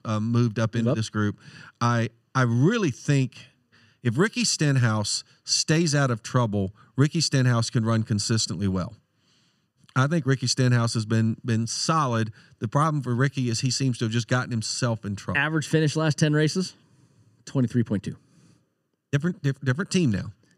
uh, moved up into yep. this group. I I really think if Ricky Stenhouse stays out of trouble, Ricky Stenhouse can run consistently well. I think Ricky Stenhouse has been been solid. The problem for Ricky is he seems to have just gotten himself in trouble. Average finish last ten races twenty three point two. Different different team now.